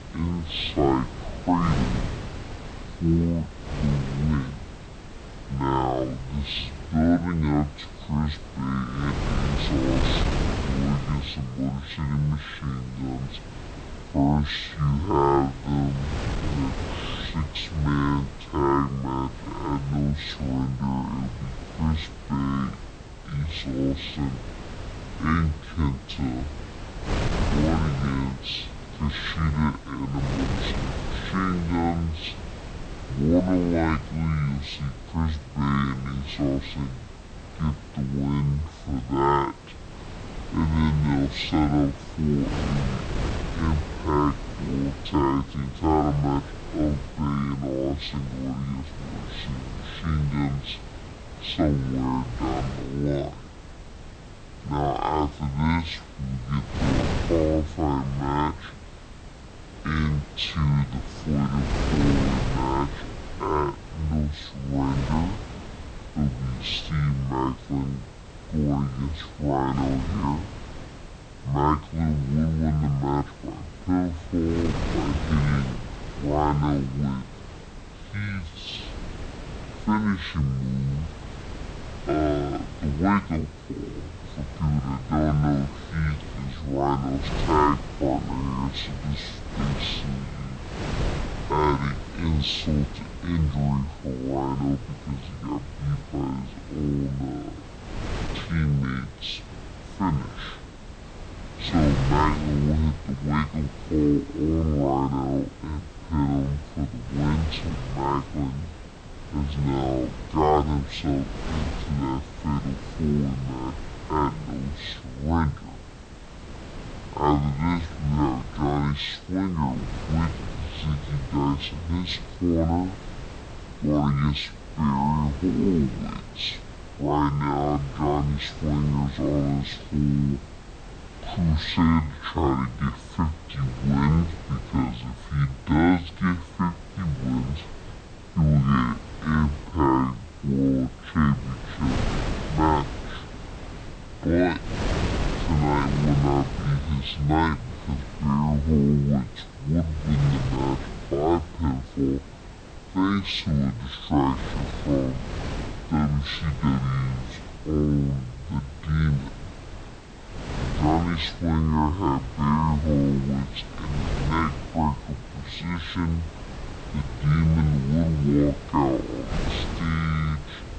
inside cradle for the win. Now, this is building up to Chris Bay and Ace Austin to go against the Motor City Machine Guns. First, you have them in a six man tag match at No Surrender. It'll be Chris Bay, Ace Austin, and Kenta. Going against Kashida and the Motor City Machine Guns. More than likely, you'll see Chris Bay and Ace Austin get the win for that. And then they'll set up for a impact world tag team title match of Bay and Austin going against Motor City Machine Guns somewhere down the line. Now, after this, we'll get to our qualifying match into the 4 4 way match at No Surrender. It'll be Steve Macklin going against Rhino here. Macklin would win the match by pinfall by hitting Rhino with Heath's finishing move. Uh, the wake-up call for people that don't know, Heath is Rhino's tag partner here. So this was basically adding insult to injury for Rhino because he got beat by his own uh, teammates' finish. So Maglin will hit the wake-up call on Rhino and pin him for the win. So Maglin has now got himself into that fatal four-way match at No Surrender. After this, we have Johnny Swinger with Zicky Dice in his corner going against Barry Horowitz. Right now, Johnny Swinger's on his whole. Crusade to try to get 50 wins because if he does get 50 wins, he will get an impact world championship match. But tonight would not be his night because Barry Horowitz would win the match by pinfall thanks to a distraction from WCW's own The Demon. When Johnny Swinger had Barry Horowitz in a neckbreaker position, The Demon would walk out on the stage